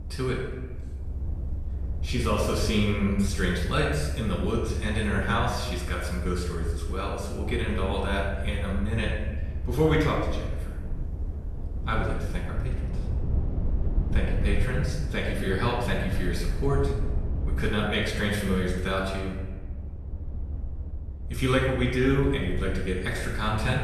to it she's also seen strange lights in the woods and in her house she's got some ghost stories as well so we'll get into all that in a minute before we talk to jennifer i would like to thank our patrons thank you patrons thank you for your help thank you for your support we could not make strange familiars without you. If you like what we do and you'd like to get extra content